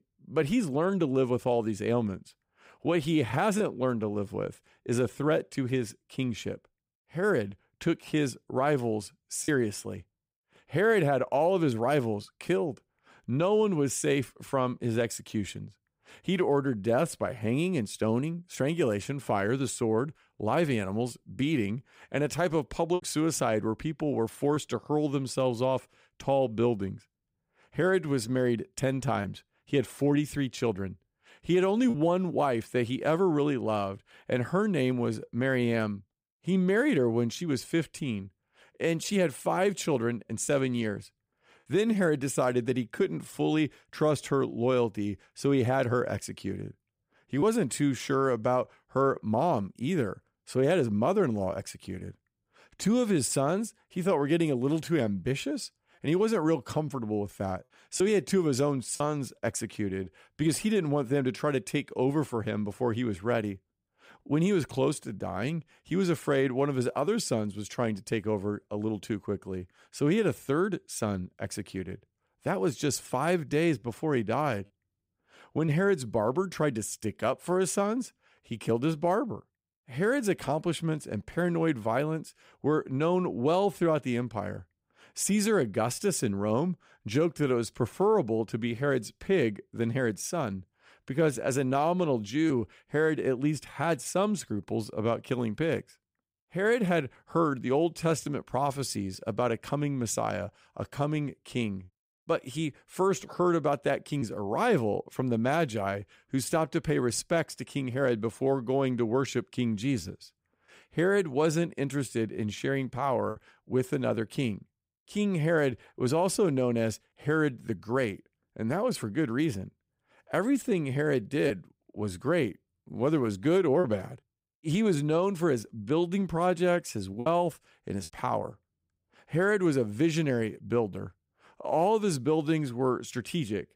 but he's learned to live with all these ailments. What he hasn't learned to live with is a threat to his kingship. Herod took his rivals seriously. Herod had all of his rivals killed. No one was safe from his executions. He'd ordered deaths by hanging and stoning, strangulation, fire, the sword, live animals, beating, and a type of public suicide where people were forced to hurl themselves off tall buildings. Herod was married 10 times. He had 43 children. He had only one wife that he ever really loved, and her name was Maryam. He married her when she was 15, and she had five children in seven years. Then Herod decided that he couldn't fully trust her loyalty, so he had her executed. He wasn't too sure about her mom either, so he had his mother in law executed. Two of his sons he thought were getting a little too ambitious. And he wasn't real comfortable with that, so he had two of his own sons executed because he didn't want them to try to take over for him before he was ready. When he was close to dying, he was afraid one of his other sons was trying to take over a little too quickly, so he had a third son executed. That was just five days before he died. When Herod's barber tried to stick up for his sons, he killed his barber. Herod's accomplishments and paranoid violence were known well throughout the empire. Caesar Augustus in Rome joked that it was preferable to be Herod's pig than Herod's son, because as a nominal Jew, Herod at least had some scruples about killing pigs. Herod had heard the Old Testament prophecies about a coming Messiah, a coming king, but he first heard about that king's arrival from the Magi who stopped to pay respects to King Herod before going to worship King Jesus. Herod wasn't interested in sharing power with another king. King Herod was also known as Herod the Great, and that was for good reason. Everything Herod did was great, whether it was good or bad. He was known for his building projects, his wealth, and his power. Herod was a visionary builder. All of his buildings were strategic,